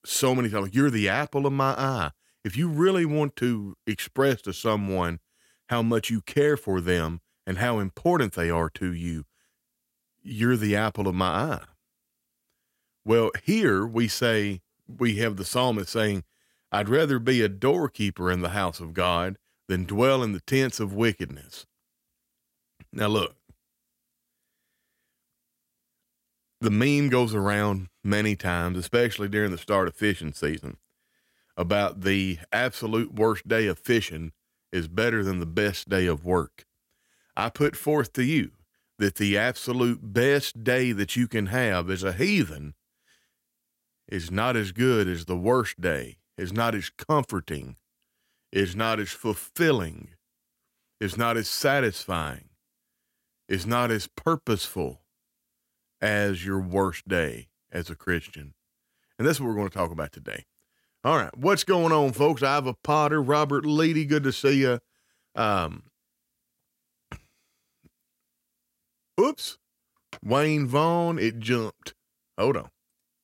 so many times like, you're the apple of my eye. If you really want to express to someone how much you care for them and how important they are to you. You're the apple of my eye. Well, here we say, we have the psalmist saying, I'd rather be a doorkeeper in the house of God than dwell in the tents of wickedness. Now, look, the meme goes around many times, especially during the start of fishing season, about the absolute worst day of fishing is better than the best day of work. I put forth to you, that the absolute best day that you can have as a heathen is not as good as the worst day, is not as comforting, is not as fulfilling, is not as satisfying, is not as purposeful as your worst day as a Christian. And that's what we're going to talk about today. All right. What's going on, folks? I've a Potter, Robert lady. good to see you. Um oops wayne Vaughn, it jumped hold on